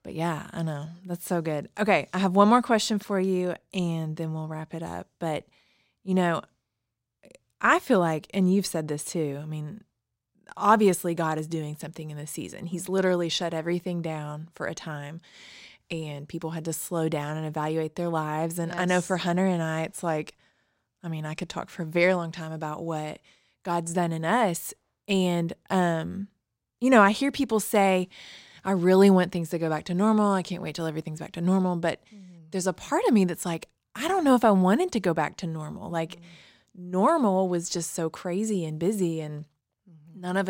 but yeah, I know. That's so good. Okay. I have one more question for you and then we'll wrap it up. But you know, I feel like, and you've said this too. I mean, obviously, God is doing something in this season. He's literally shut everything down for a time, and people had to slow down and evaluate their lives. And yes. I know for Hunter and I, it's like, I mean, I could talk for a very long time about what God's done in us. And, um, you know, I hear people say, I really want things to go back to normal. I can't wait till everything's back to normal. But mm-hmm. there's a part of me that's like, I don't know if I wanted to go back to normal. Like mm-hmm. normal was just so crazy and busy and mm-hmm. none of